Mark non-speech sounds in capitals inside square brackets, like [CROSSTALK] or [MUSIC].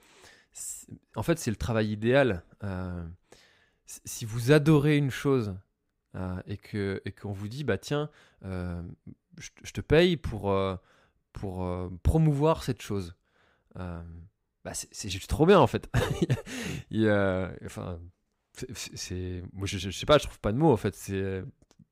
en fait c'est le travail idéal euh, si vous adorez une chose euh, et que et qu'on vous dit bah tiens euh, je te paye pour euh, pour euh, promouvoir cette chose euh, bah, c'est, c'est juste trop bien en fait [LAUGHS] euh, enfin c'est, c'est moi je, je sais pas je trouve pas de mots en fait c'est